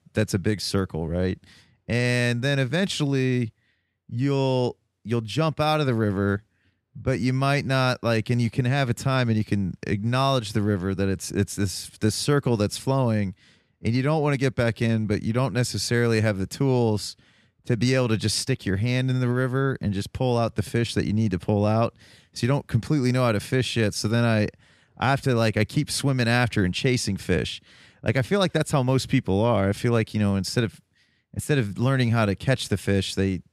that's a big circle, right, and then eventually you'll you'll jump out of the river, but you might not like and you can have a time and you can acknowledge the river that it's it's this this circle that's flowing, and you don't wanna get back in, but you don't necessarily have the tools to be able to just stick your hand in the river and just pull out the fish that you need to pull out. So you don't completely know how to fish yet. So then I, I have to like, I keep swimming after and chasing fish. Like, I feel like that's how most people are. I feel like, you know, instead of, instead of learning how to catch the fish, they,